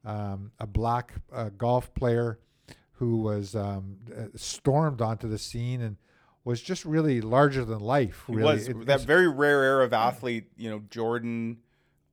um, a black uh, golf player who was um, stormed onto the scene. And. Was just really larger than life. Really. Was it, that very rare era of athlete? Yeah. You know, Jordan,